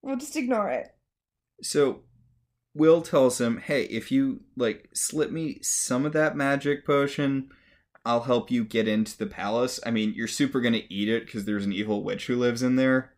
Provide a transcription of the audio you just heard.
We'll just ignore it. So Will tells him, hey, if you like slip me some of that magic potion I'll help you get into the palace. I mean, you're super going to eat it because there's an evil witch who lives in there.